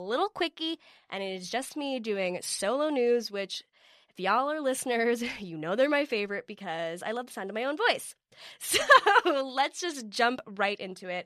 little quickie, and it is just me doing solo news, which, if y'all are listeners, you know they're my favorite because I love the sound of my own voice. So let's just jump right into it.